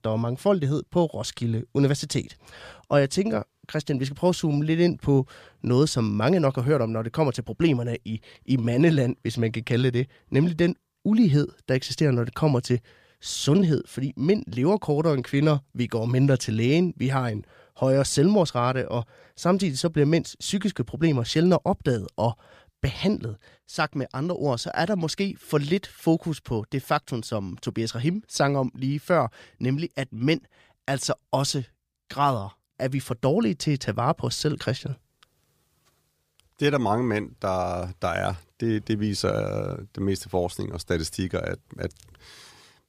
og Mangfoldighed på Roskilde Universitet. Og jeg tænker, Christian, vi skal prøve at zoome lidt ind på noget, som mange nok har hørt om, når det kommer til problemerne i, i mandeland, hvis man kan kalde det, det Nemlig den ulighed, der eksisterer, når det kommer til sundhed. Fordi mænd lever kortere end kvinder, vi går mindre til lægen, vi har en højere selvmordsrate, og samtidig så bliver mænds psykiske problemer sjældent opdaget og behandlet. Sagt med andre ord, så er der måske for lidt fokus på det faktum, som Tobias Rahim sang om lige før, nemlig at mænd altså også græder. Er vi for dårlige til at tage vare på os selv, Christian? Det er der mange mænd, der, der er. Det, det viser det meste forskning og statistikker, at, at